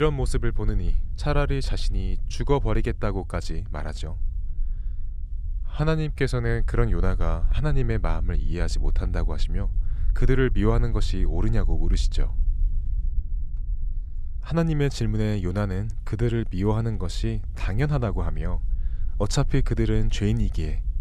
모습을 보느니 차라리 자신이 죽어 버리겠다고까지 말하죠. 하나님께서는 그런 요나가 하나님의 마음을 이해하지 못한다고 하시며 그들을 미워하는 것이 옳으냐고 물으시죠. 하나님의 질문에 요나는 그들을 미워하는 것이 당연하다고 하며 어차피 그들은 죄인이기에